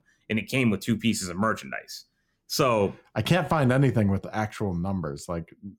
and it came with two pieces of merchandise. So, I can't find anything with the actual numbers. Like,